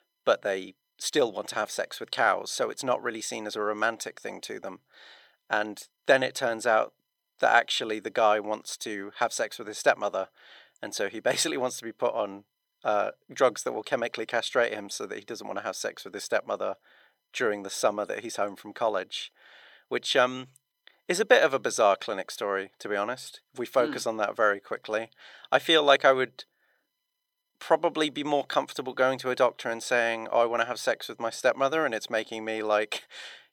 but they still want to have sex with cows. So it's not really seen as a romantic thing to them. And then it turns out that actually the guy wants to have sex with his stepmother. And so he basically wants to be put on uh, drugs that will chemically castrate him so that he doesn't want to have sex with his stepmother. During the summer that he's home from college, which um, is a bit of a bizarre clinic story, to be honest. If we focus mm. on that very quickly, I feel like I would probably be more comfortable going to a doctor and saying, oh, "I want to have sex with my stepmother," and it's making me like,